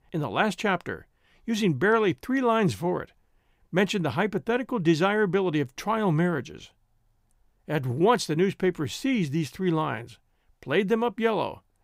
in the last chapter, using barely three lines for it, Mentioned the hypothetical desirability of trial marriages. At once the newspaper seized these three lines, played them up yellow,